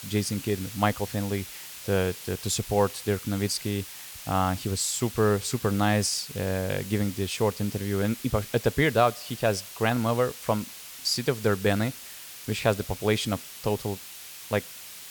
Jason Kidd, and Michael Finley, to, to to support Dirk Nowitzki. Uh, he was super, super nice, uh, giving the short interview. And it appeared out he has grandmother from city of Durban, which has the population of total, like.